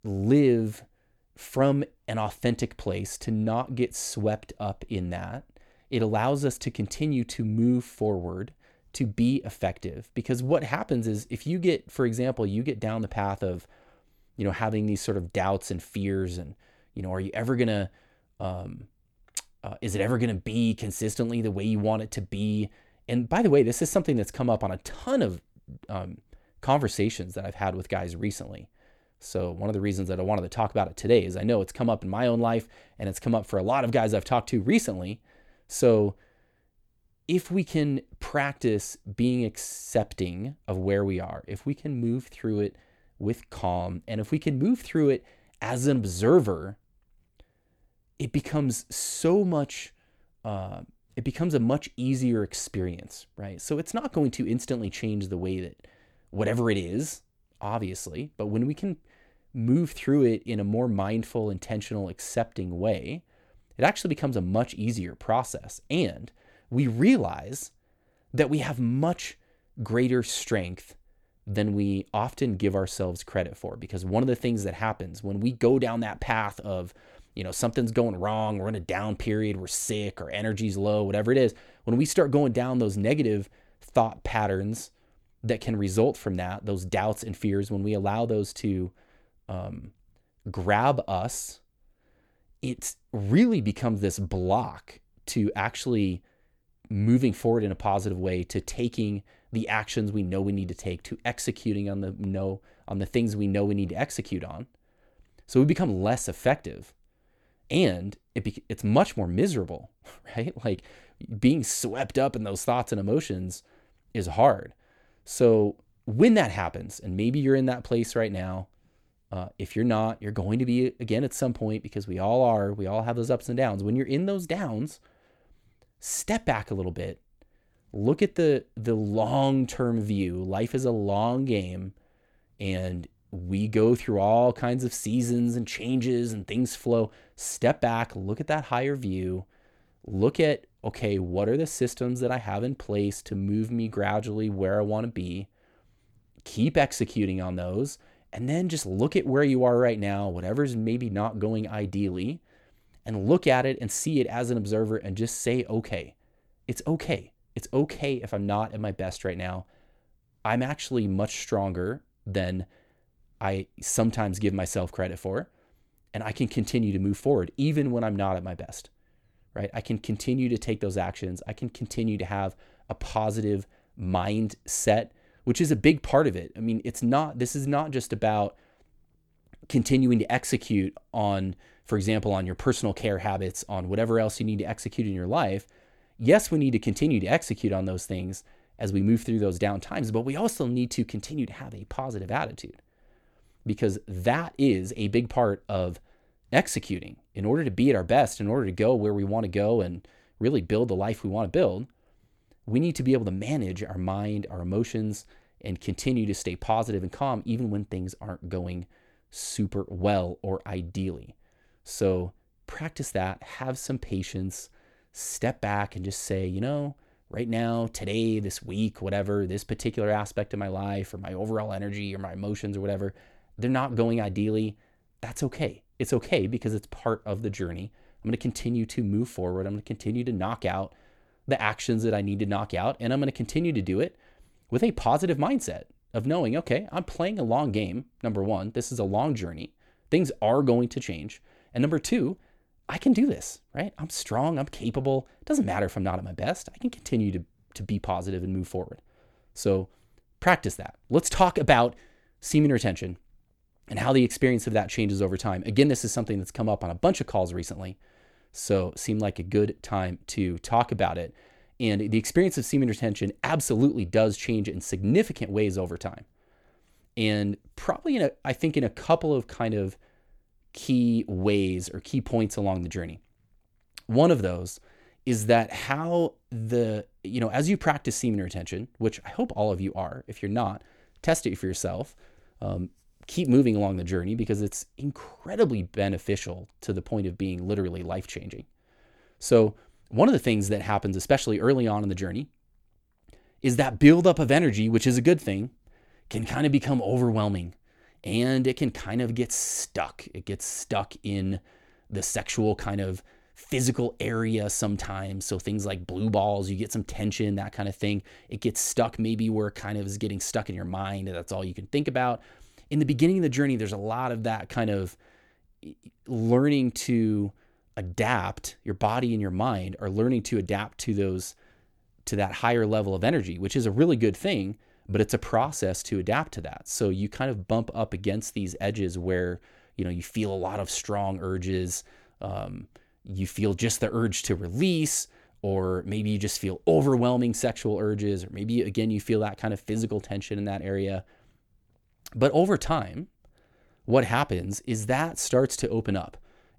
live from an authentic place, to not get swept up in that. It allows us to continue to move forward. To be effective, because what happens is, if you get, for example, you get down the path of, you know, having these sort of doubts and fears, and you know, are you ever gonna? Um, uh, is it ever gonna be consistently the way you want it to be? And by the way, this is something that's come up on a ton of um, conversations that I've had with guys recently. So one of the reasons that I wanted to talk about it today is I know it's come up in my own life, and it's come up for a lot of guys I've talked to recently. So if we can practice being accepting of where we are if we can move through it with calm and if we can move through it as an observer it becomes so much uh, it becomes a much easier experience right so it's not going to instantly change the way that whatever it is obviously but when we can move through it in a more mindful intentional accepting way it actually becomes a much easier process and we realize that we have much greater strength than we often give ourselves credit for because one of the things that happens when we go down that path of you know something's going wrong we're in a down period we're sick our energy's low whatever it is when we start going down those negative thought patterns that can result from that those doubts and fears when we allow those to um, grab us it really becomes this block to actually Moving forward in a positive way to taking the actions we know we need to take to executing on the you no know, on the things we know we need to execute on, so we become less effective, and it be, it's much more miserable, right? Like being swept up in those thoughts and emotions is hard. So when that happens, and maybe you're in that place right now, uh, if you're not, you're going to be again at some point because we all are. We all have those ups and downs. When you're in those downs step back a little bit look at the the long term view life is a long game and we go through all kinds of seasons and changes and things flow step back look at that higher view look at okay what are the systems that i have in place to move me gradually where i want to be keep executing on those and then just look at where you are right now whatever's maybe not going ideally and look at it and see it as an observer and just say okay it's okay it's okay if i'm not at my best right now i'm actually much stronger than i sometimes give myself credit for and i can continue to move forward even when i'm not at my best right i can continue to take those actions i can continue to have a positive mindset which is a big part of it i mean it's not this is not just about continuing to execute on for example, on your personal care habits, on whatever else you need to execute in your life. Yes, we need to continue to execute on those things as we move through those down times, but we also need to continue to have a positive attitude because that is a big part of executing. In order to be at our best, in order to go where we want to go and really build the life we want to build, we need to be able to manage our mind, our emotions, and continue to stay positive and calm, even when things aren't going super well or ideally. So, practice that, have some patience, step back and just say, you know, right now, today, this week, whatever, this particular aspect of my life or my overall energy or my emotions or whatever, they're not going ideally. That's okay. It's okay because it's part of the journey. I'm going to continue to move forward. I'm going to continue to knock out the actions that I need to knock out. And I'm going to continue to do it with a positive mindset of knowing, okay, I'm playing a long game. Number one, this is a long journey, things are going to change and number two i can do this right i'm strong i'm capable it doesn't matter if i'm not at my best i can continue to, to be positive and move forward so practice that let's talk about semen retention and how the experience of that changes over time again this is something that's come up on a bunch of calls recently so seemed like a good time to talk about it and the experience of semen retention absolutely does change in significant ways over time and probably in a, i think in a couple of kind of Key ways or key points along the journey. One of those is that, how the, you know, as you practice semen retention, which I hope all of you are, if you're not, test it for yourself, um, keep moving along the journey because it's incredibly beneficial to the point of being literally life changing. So, one of the things that happens, especially early on in the journey, is that buildup of energy, which is a good thing, can kind of become overwhelming. And it can kind of get stuck. It gets stuck in the sexual kind of physical area sometimes. So things like blue balls, you get some tension, that kind of thing. It gets stuck maybe where it kind of is getting stuck in your mind, and that's all you can think about. In the beginning of the journey, there's a lot of that kind of learning to adapt your body and your mind, or learning to adapt to those to that higher level of energy, which is a really good thing but it's a process to adapt to that so you kind of bump up against these edges where you know you feel a lot of strong urges um, you feel just the urge to release or maybe you just feel overwhelming sexual urges or maybe again you feel that kind of physical tension in that area but over time what happens is that starts to open up